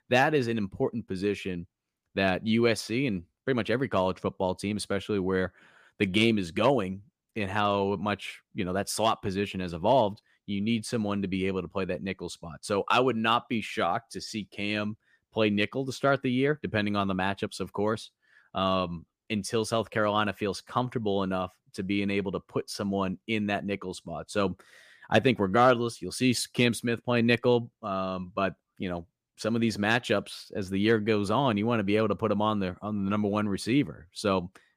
that is an important position that USC and pretty much every college football team especially where the game is going and how much, you know, that slot position has evolved. You need someone to be able to play that nickel spot. So I would not be shocked to see Cam play nickel to start the year, depending on the matchups, of course, um, until South Carolina feels comfortable enough to be able to put someone in that nickel spot. So I think regardless, you'll see Cam Smith play nickel. Um, but, you know, some of these matchups as the year goes on, you want to be able to put them on there on the number one receiver. So,